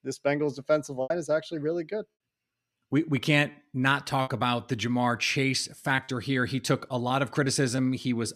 this Bengals defensive line is actually really good. We, we can't not talk about the Jamar Chase factor here. He took a lot of criticism. He was